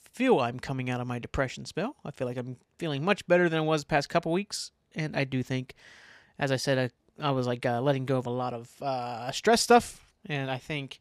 feel I'm coming out of my depression spell. I feel like I'm feeling much better than I was the past couple of weeks. And I do think, as I said, I, I was like uh, letting go of a lot of uh, stress stuff. And I think